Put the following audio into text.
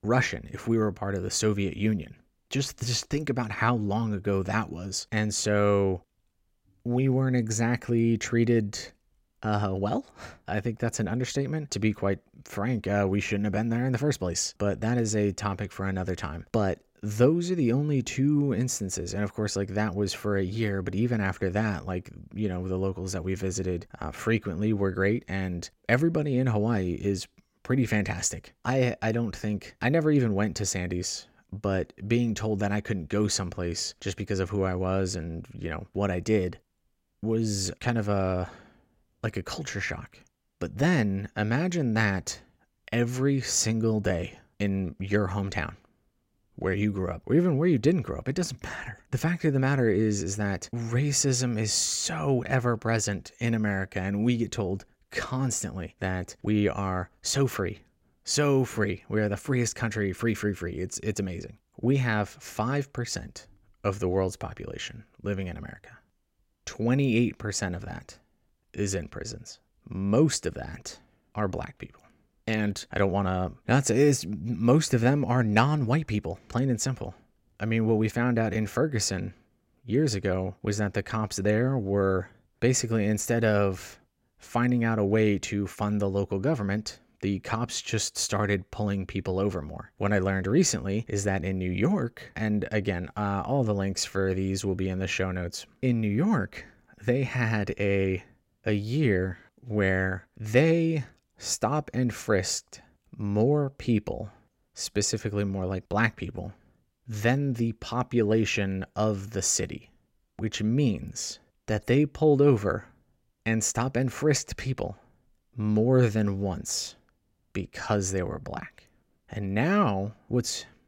Russian, if we were a part of the Soviet Union. Just, just think about how long ago that was, and so we weren't exactly treated uh, well. I think that's an understatement. To be quite frank, uh, we shouldn't have been there in the first place. But that is a topic for another time. But those are the only two instances, and of course, like that was for a year. But even after that, like you know, the locals that we visited uh, frequently were great, and everybody in Hawaii is pretty fantastic. I, I don't think I never even went to Sandy's. But being told that I couldn't go someplace just because of who I was and you know what I did was kind of a like a culture shock. But then imagine that every single day in your hometown, where you grew up, or even where you didn't grow up, it doesn't matter. The fact of the matter is, is that racism is so ever present in America and we get told constantly that we are so free. So free, we are the freest country. Free, free, free. It's, it's amazing. We have five percent of the world's population living in America. Twenty eight percent of that is in prisons. Most of that are black people, and I don't want to. That's is most of them are non-white people, plain and simple. I mean, what we found out in Ferguson years ago was that the cops there were basically instead of finding out a way to fund the local government. The cops just started pulling people over more. What I learned recently is that in New York, and again, uh, all the links for these will be in the show notes. In New York, they had a, a year where they stopped and frisked more people, specifically more like black people, than the population of the city, which means that they pulled over and stopped and frisked people more than once because they were black. And now what's